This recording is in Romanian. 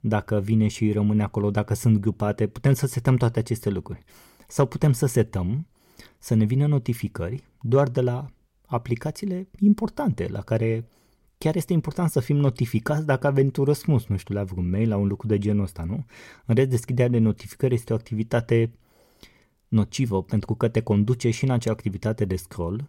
dacă vine și rămâne acolo, dacă sunt grupate, putem să setăm toate aceste lucruri. Sau putem să setăm să ne vină notificări doar de la aplicațiile importante, la care chiar este important să fim notificați dacă avem un răspuns, nu știu, la vreun mail, la un lucru de genul ăsta, nu? În rest, deschiderea de notificări este o activitate. Nocivă pentru că te conduce și în acea activitate de scroll,